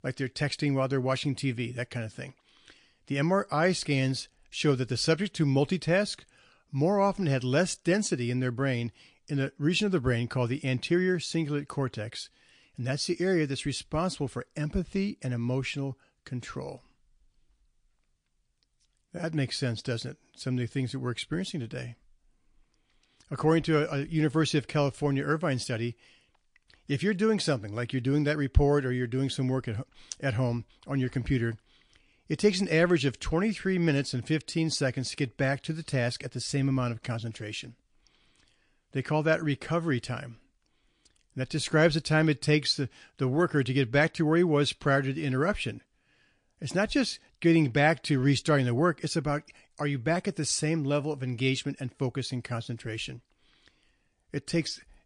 like they're texting while they're watching TV, that kind of thing the mri scans show that the subject who multitask more often had less density in their brain in a region of the brain called the anterior cingulate cortex and that's the area that's responsible for empathy and emotional control that makes sense doesn't it some of the things that we're experiencing today according to a, a university of california irvine study if you're doing something like you're doing that report or you're doing some work at, at home on your computer it takes an average of 23 minutes and 15 seconds to get back to the task at the same amount of concentration they call that recovery time and that describes the time it takes the, the worker to get back to where he was prior to the interruption it's not just getting back to restarting the work it's about are you back at the same level of engagement and focus and concentration it takes